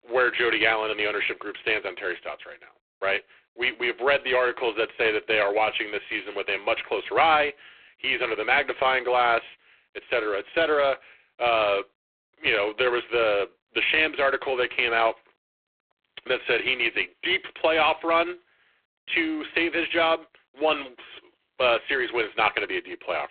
where jody allen and the ownership group stands on terry stotts right now right we we've read the articles that say that they are watching this season with a much closer eye he's under the magnifying glass et cetera et cetera uh you know there was the the shams article that came out that said he needs a deep playoff run to save his job one a series win is not going to be a deep